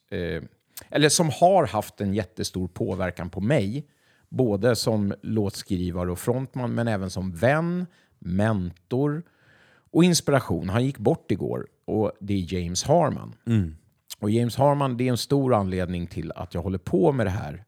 Eller som har haft en jättestor påverkan på mig. Både som låtskrivare och frontman men även som vän, mentor och inspiration. Han gick bort igår och det är James Harman. Mm. Och James Harman, det är en stor anledning till att jag håller på med det här